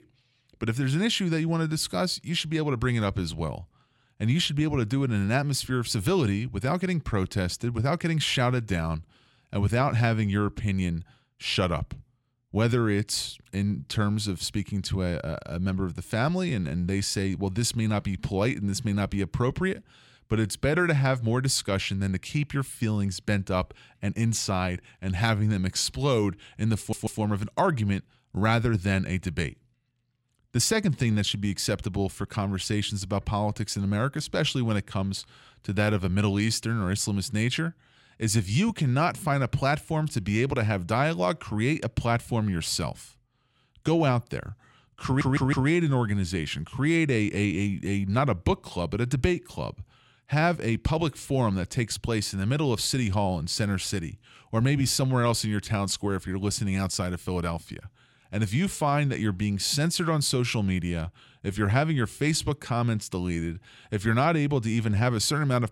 But if there's an issue that you want to discuss, you should be able to bring it up as well. And you should be able to do it in an atmosphere of civility without getting protested, without getting shouted down, and without having your opinion shut up. Whether it's in terms of speaking to a, a member of the family, and, and they say, well, this may not be polite and this may not be appropriate, but it's better to have more discussion than to keep your feelings bent up and inside and having them explode in the form of an argument rather than a debate. The second thing that should be acceptable for conversations about politics in America, especially when it comes to that of a Middle Eastern or Islamist nature, is if you cannot find a platform to be able to have dialogue create a platform yourself go out there create an organization create a, a, a, a not a book club but a debate club have a public forum that takes place in the middle of city hall in center city or maybe somewhere else in your town square if you're listening outside of philadelphia and if you find that you're being censored on social media, if you're having your Facebook comments deleted, if you're not able to even have a certain amount of